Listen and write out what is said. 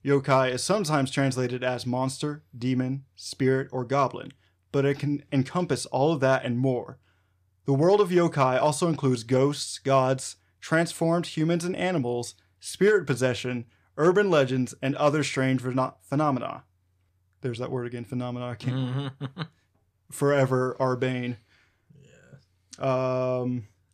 Yokai is sometimes translated as monster, demon, spirit, or goblin but it can encompass all of that and more the world of yokai also includes ghosts gods transformed humans and animals spirit possession urban legends and other strange phenomena there's that word again phenomena. I can't forever urbane um,